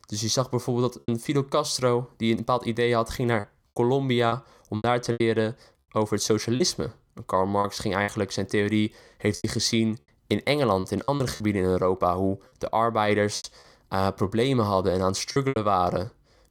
Dus je zag bijvoorbeeld dat een Fidel Castro, die een bepaald idee had, ging naar Colombia om daar te leren over het socialisme. Karl Marx ging eigenlijk, zijn theorie heeft hij gezien in Engeland, in andere gebieden in Europa, hoe de arbeiders uh, problemen hadden en aan het struggelen waren